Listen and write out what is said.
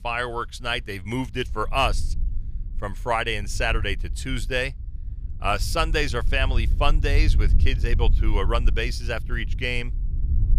fireworks night. They've moved it for us from Friday and Saturday to Tuesday. Uh, Sundays are family fun days with kids able to uh, run the bases after each game.